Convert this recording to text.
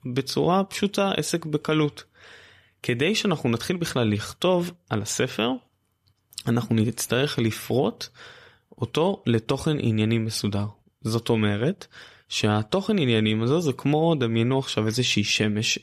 בצורה פשוטה עסק בקלות. כדי שאנחנו נתחיל בכלל לכתוב על הספר אנחנו נצטרך לפרוט אותו לתוכן עניינים מסודר זאת אומרת שהתוכן עניינים הזה זה כמו דמיינו עכשיו איזושהי שמש